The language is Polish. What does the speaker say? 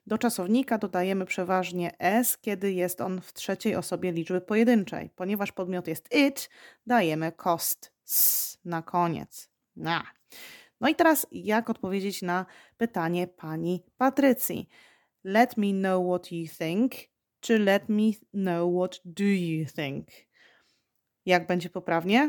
do czasownika dodajemy przeważnie s, kiedy jest on w trzeciej osobie liczby pojedynczej. Ponieważ podmiot jest it, dajemy kost s na koniec, na. No i teraz jak odpowiedzieć na pytanie pani Patrycji? Let me know what you think, czy let me know what do you think? Jak będzie poprawnie?